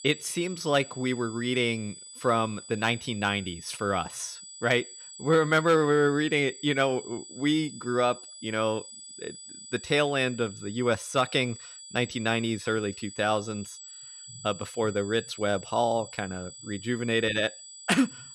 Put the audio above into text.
it seems like we were reading from the 1990s for us right we remember we were reading you know we grew up you know the tail end of the US sucking, 1990s, early 2000s, uh, before the Ritz Webb Hall kind of rejuvenated it.